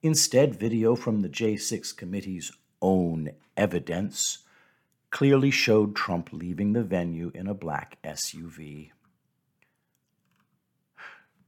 instead video from the J-6 committee's own evidence clearly showed Trump leaving the venue in a black SUV.